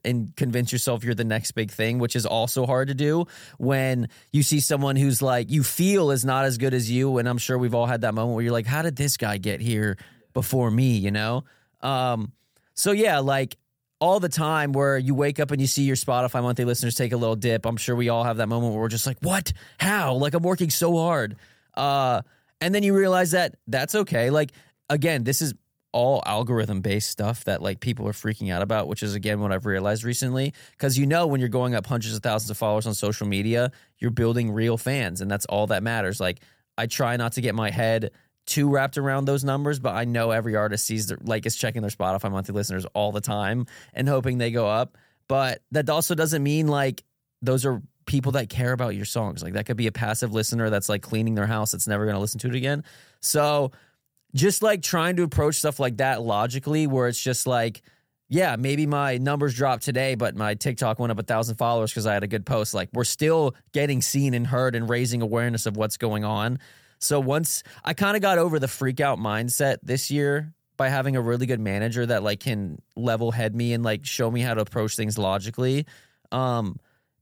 and convince yourself you're the next big thing which is also hard to do when you see someone who's like you feel is not as good as you and i'm sure we've all had that moment where you're like how did this guy get here before me you know um so yeah like all the time where you wake up and you see your spotify monthly listeners take a little dip i'm sure we all have that moment where we're just like what how like i'm working so hard uh and then you realize that that's okay like again this is all algorithm based stuff that like people are freaking out about which is again what i've realized recently cuz you know when you're going up hundreds of thousands of followers on social media you're building real fans and that's all that matters like i try not to get my head too wrapped around those numbers but i know every artist sees their, like is checking their spotify monthly listeners all the time and hoping they go up but that also doesn't mean like those are people that care about your songs like that could be a passive listener that's like cleaning their house that's never going to listen to it again so just like trying to approach stuff like that logically where it's just like yeah maybe my numbers dropped today but my tiktok went up a thousand followers because i had a good post like we're still getting seen and heard and raising awareness of what's going on so once i kind of got over the freak out mindset this year by having a really good manager that like can level head me and like show me how to approach things logically um